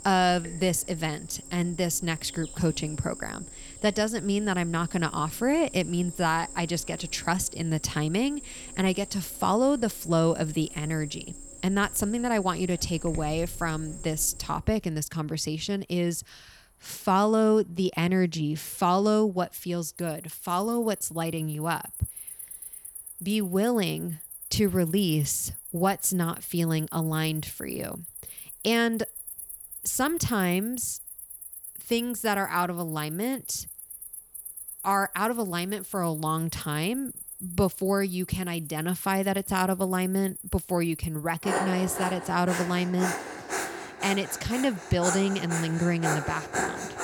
of this event and this next group coaching program that doesn't mean that i'm not going to offer it it means that i just get to trust in the timing and i get to follow the flow of the energy and that's something that i want you to take away from this topic and this conversation is follow the energy follow what feels good follow what's lighting you up be willing to release what's not feeling aligned for you. And sometimes things that are out of alignment are out of alignment for a long time before you can identify that it's out of alignment, before you can recognize that it's out of alignment. And it's kind of building and lingering in the background.